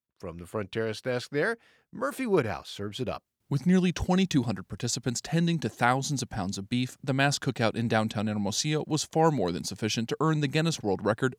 From the front terrace desk there, Murphy Woodhouse serves it up. With nearly 2,200 participants tending to thousands of pounds of beef, the mass cookout in downtown Hermosillo was far more than sufficient to earn the Guinness World Record